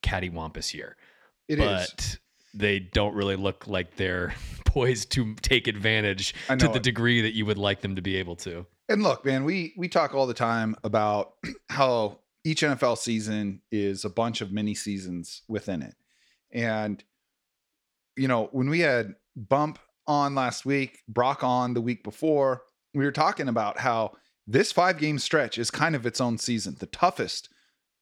cattywampus year. It but is. But they don't really look like they're poised to take advantage to the it. degree that you would like them to be able to. And look, man, we we talk all the time about how each NFL season is a bunch of mini seasons within it. And, you know, when we had Bump on last week, Brock on the week before, we were talking about how this five game stretch is kind of its own season, the toughest